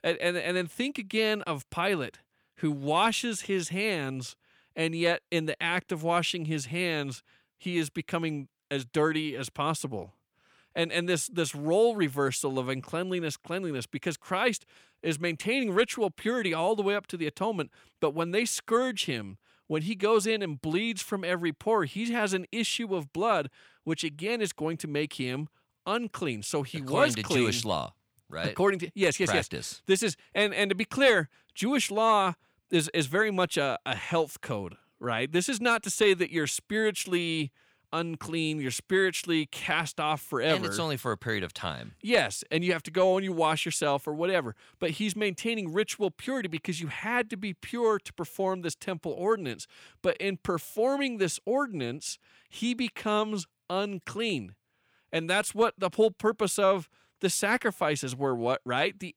and and, and then think again of Pilate, who washes his hands and yet in the act of washing his hands, he is becoming as dirty as possible. And, and this this role reversal of uncleanliness, cleanliness because Christ is maintaining ritual purity all the way up to the atonement. But when they scourge him, when he goes in and bleeds from every pore, he has an issue of blood, which again is going to make him unclean. So he according was clean according to Jewish law, right? According to yes, yes, Practice. yes. This is and and to be clear, Jewish law is is very much a, a health code, right? This is not to say that you're spiritually. Unclean, you're spiritually cast off forever, and it's only for a period of time. Yes, and you have to go and you wash yourself or whatever. But he's maintaining ritual purity because you had to be pure to perform this temple ordinance. But in performing this ordinance, he becomes unclean, and that's what the whole purpose of. The sacrifices were what, right? The